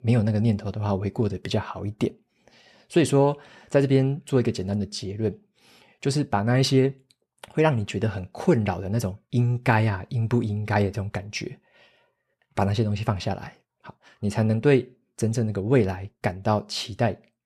没有那个念头的话，我会过得比较好一点。所以说，在这边做一个简单的结论，就是把那一些。会让你觉得很困扰的那种应该啊，应不应该的这种感觉，把那些东西放下来，好，你才能对真正那个未来感到期待